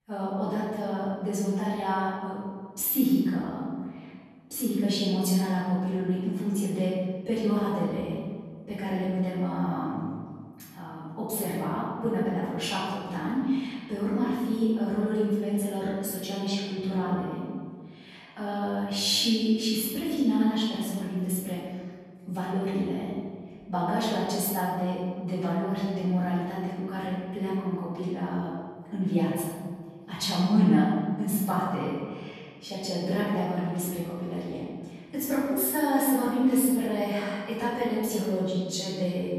Odată dezvoltarea psihică, psihică și emoțională a copilului în funcție de perioadele pe care le putem observa până pe la vreo 7-8 ani, pe urmă ar fi rolul influențelor sociale și culturale. Și, și spre final aș vrea să vorbim despre valorile, bagajul acesta de, de valori, de moralitate cu care pleacă un copil în viață. Acea mână în spate și acel drag de a vorbi despre copilărie. Îți propun să, să vorbim despre etapele psihologice de